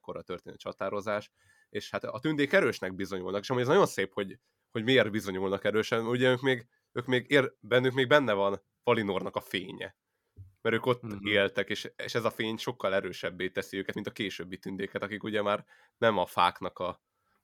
történő csatározás, és hát a tündék erősnek bizonyulnak, és ami nagyon szép, hogy, hogy miért bizonyulnak erősen, mert ugye ők még, ők még ér, bennük még benne van Valinornak a fénye, mert ők ott uh-huh. éltek, és, és ez a fény sokkal erősebbé teszi őket, mint a későbbi tündéket, akik ugye már nem a fáknak a